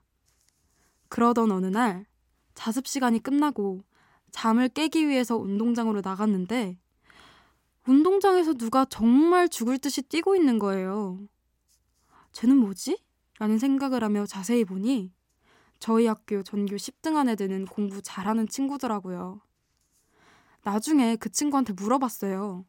그러던 어느 날, 자습시간이 끝나고, 잠을 깨기 위해서 운동장으로 나갔는데, 운동장에서 누가 정말 죽을 듯이 뛰고 있는 거예요. 쟤는 뭐지? 라는 생각을 하며 자세히 보니 저희 학교 전교 10등 안에 드는 공부 잘하는 친구더라고요. 나중에 그 친구한테 물어봤어요.